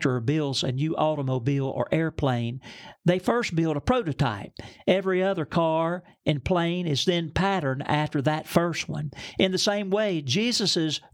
builds a new automobile or airplane, they first build a prototype. Every other car and plain is then patterned after that first one. In the same way Jesus'